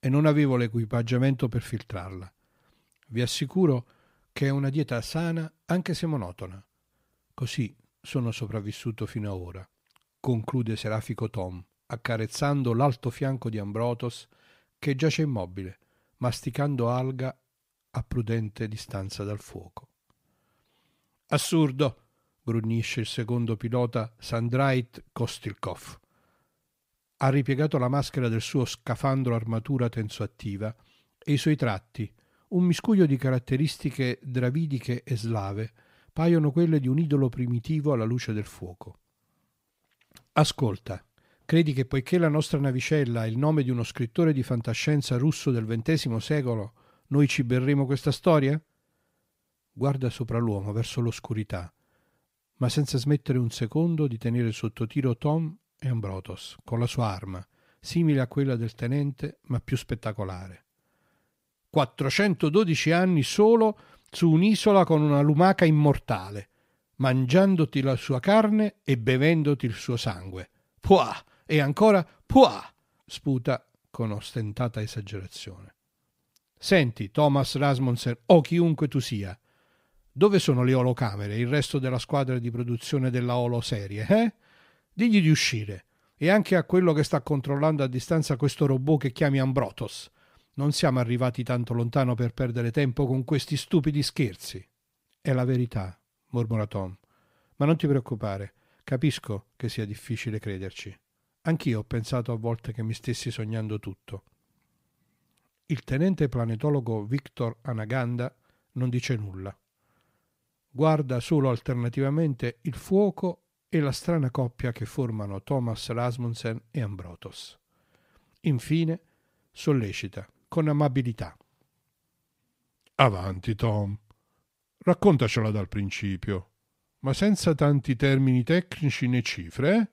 e non avevo l'equipaggiamento per filtrarla. Vi assicuro che è una dieta sana, anche se monotona. Così sono sopravvissuto fino ad ora, conclude serafico Tom, accarezzando l'alto fianco di Ambrotos che giace immobile, masticando alga a prudente distanza dal fuoco. Assurdo, grugnisce il secondo pilota Sandrait Kostilkov. Ha ripiegato la maschera del suo scafandro armatura tensoattiva e i suoi tratti, un miscuglio di caratteristiche dravidiche e slave, paiono quelle di un idolo primitivo alla luce del fuoco. Ascolta, credi che poiché la nostra navicella è il nome di uno scrittore di fantascienza russo del XX secolo, noi ci berremo questa storia? Guarda sopra l'uomo verso l'oscurità, ma senza smettere un secondo di tenere sotto tiro Tom e Ambrotos con la sua arma, simile a quella del tenente ma più spettacolare. 412 anni solo su un'isola con una lumaca immortale, mangiandoti la sua carne e bevendoti il suo sangue. Pouah! E ancora, pouah! sputa con ostentata esagerazione: Senti, Thomas Rasmussen, o chiunque tu sia. Dove sono le olocamere, e il resto della squadra di produzione della Olo Serie? Eh? Digli di uscire. E anche a quello che sta controllando a distanza questo robot che chiami Ambrotos. Non siamo arrivati tanto lontano per perdere tempo con questi stupidi scherzi. È la verità, mormora Tom. Ma non ti preoccupare. Capisco che sia difficile crederci. Anch'io ho pensato a volte che mi stessi sognando tutto. Il tenente planetologo Victor Anaganda non dice nulla. Guarda solo alternativamente il fuoco e la strana coppia che formano Thomas, Rasmussen e Ambrotos. Infine sollecita con amabilità. «Avanti, Tom. Raccontacela dal principio, ma senza tanti termini tecnici né cifre, eh?